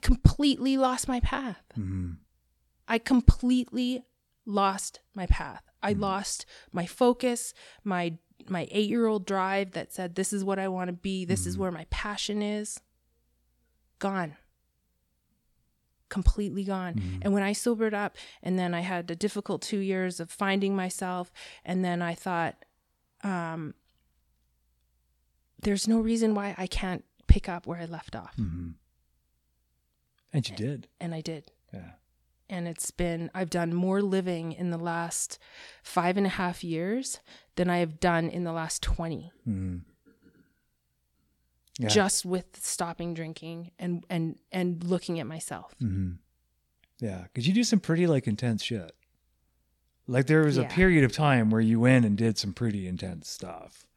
completely lost my path mm-hmm. i completely lost my path i mm-hmm. lost my focus my my 8 year old drive that said this is what i want to be this mm-hmm. is where my passion is gone completely gone mm-hmm. and when I sobered up and then I had a difficult two years of finding myself and then I thought um there's no reason why I can't pick up where I left off mm-hmm. and you and, did and I did yeah and it's been I've done more living in the last five and a half years than I have done in the last 20. Mm-hmm. Yeah. Just with stopping drinking and and and looking at myself. Mm-hmm. Yeah, because you do some pretty like intense shit. Like there was yeah. a period of time where you went and did some pretty intense stuff.